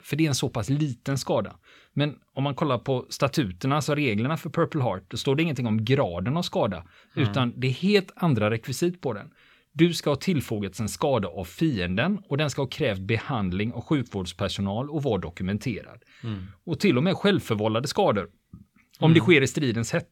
för det är en så pass liten skada. Men om man kollar på statuterna, alltså reglerna för Purple Heart, då står det ingenting om graden av skada, mm. utan det är helt andra rekvisit på den. Du ska ha tillfogats en skada av fienden och den ska ha krävt behandling av sjukvårdspersonal och vara dokumenterad. Mm. Och till och med självförvållade skador, om det mm. sker i stridens